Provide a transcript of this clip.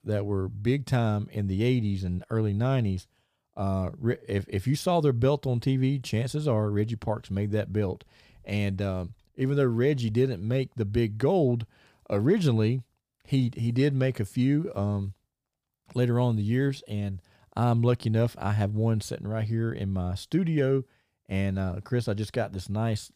that were big time in the '80s and early '90s. Uh, if if you saw their belt on TV, chances are Reggie Parks made that belt. And um, even though Reggie didn't make the big gold, originally he he did make a few um, later on in the years. And I'm lucky enough; I have one sitting right here in my studio. And, uh, Chris, I just got this nice, uh,